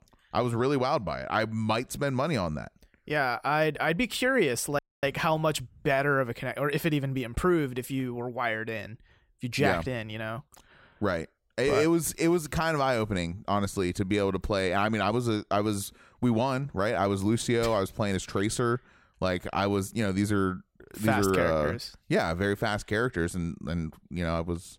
I was really wowed by it. I might spend money on that. Yeah, i'd I'd be curious, like how much better of a connect, or if it even be improved if you were wired in, if you jacked yeah. in, you know. Right. It, it was. It was kind of eye opening, honestly, to be able to play. I mean, I was. a I was. We won, right? I was Lucio. I was playing as Tracer. Like I was, you know, these are these fast are, characters. Uh, yeah, very fast characters, and and you know, I was.